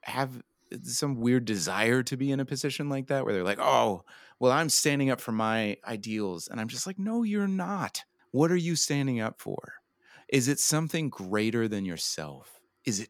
have some weird desire to be in a position like that where they're like oh well i'm standing up for my ideals and i'm just like no you're not what are you standing up for is it something greater than yourself is